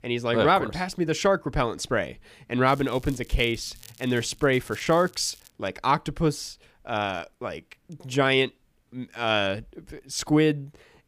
and he's like oh, robin pass me the shark repellent spray and robin opens a case and there's spray for sharks like octopus uh, like giant uh, squid